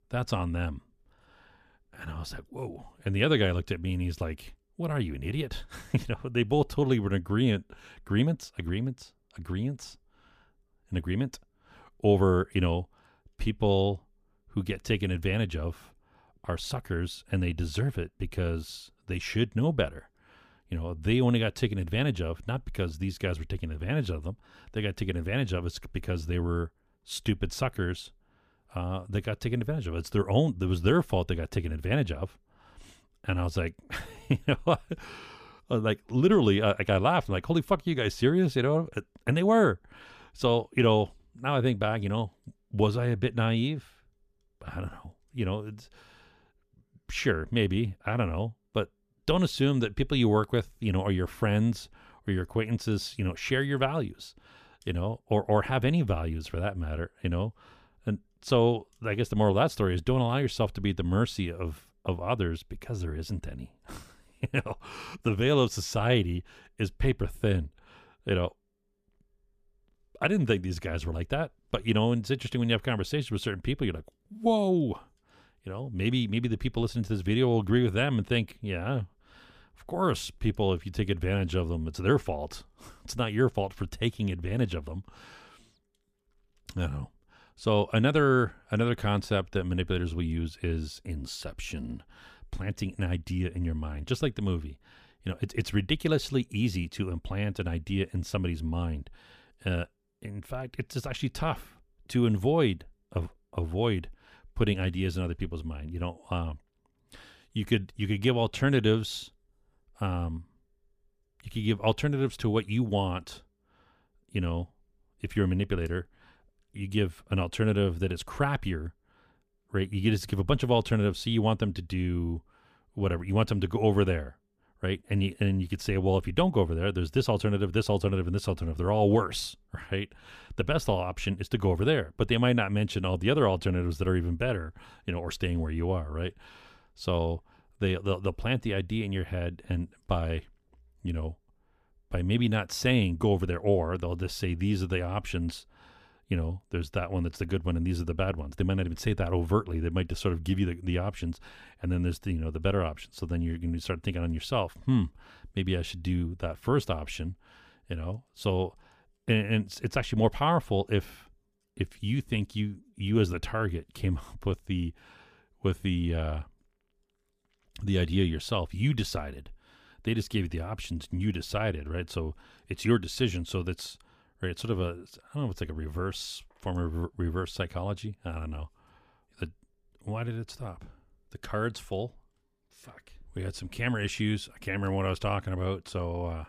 that's on them. And I was like, whoa. And the other guy looked at me and he's like, what are you, an idiot? you know, they both totally were in agreement, agreements, agreements, agreements, an agreement over, you know, people who get taken advantage of are suckers and they deserve it because they should know better. You know, they only got taken advantage of not because these guys were taking advantage of them, they got taken advantage of us because they were stupid suckers uh they got taken advantage of it's their own it was their fault they got taken advantage of and i was like you know I like literally i got like I laughed I'm like holy fuck are you guys serious you know and they were so you know now i think back you know was i a bit naive i don't know you know it's sure maybe i don't know but don't assume that people you work with you know or your friends or your acquaintances you know share your values you know or, or have any values for that matter you know so I guess the moral of that story is don't allow yourself to be at the mercy of of others because there isn't any. you know, the veil of society is paper thin. You know. I didn't think these guys were like that. But you know, and it's interesting when you have conversations with certain people, you're like, whoa. You know, maybe maybe the people listening to this video will agree with them and think, yeah, of course, people, if you take advantage of them, it's their fault. it's not your fault for taking advantage of them. I don't know. So another another concept that manipulators will use is inception, planting an idea in your mind, just like the movie. You know, it's it's ridiculously easy to implant an idea in somebody's mind. Uh, in fact, it's just actually tough to avoid of uh, avoid putting ideas in other people's mind. You know, um, you could you could give alternatives. Um, you could give alternatives to what you want. You know, if you're a manipulator. You give an alternative that is crappier, right? You get to give a bunch of alternatives. So you want them to do whatever you want them to go over there, right? And you and you could say, well, if you don't go over there, there's this alternative, this alternative, and this alternative. They're all worse, right? The best option is to go over there, but they might not mention all the other alternatives that are even better, you know, or staying where you are, right? So they they'll, they'll plant the idea in your head, and by you know, by maybe not saying go over there, or they'll just say these are the options you know, there's that one, that's the good one. And these are the bad ones. They might not even say that overtly. They might just sort of give you the, the options and then there's the, you know, the better options. So then you're going to start thinking on yourself, Hmm, maybe I should do that first option, you know? So, and, and it's, it's actually more powerful if, if you think you, you as the target came up with the, with the, uh, the idea yourself, you decided they just gave you the options and you decided, right? So it's your decision. So that's it's right, sort of a i don't know it's like a reverse form of reverse psychology i don't know the, why did it stop the cards full fuck we had some camera issues i can't remember what i was talking about so uh